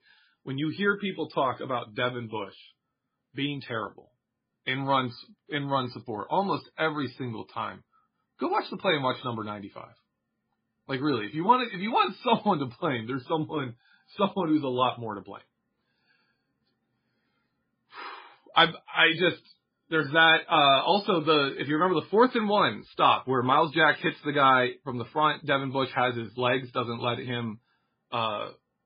when you hear people talk about Devin Bush being terrible in runs in run support, almost every single time, go watch the play and watch number ninety five. Like really, if you want to, if you want someone to blame, there's someone someone who's a lot more to blame. I I just. There's that. Uh, also, the if you remember the fourth and one stop where Miles Jack hits the guy from the front. Devin Bush has his legs, doesn't let him uh,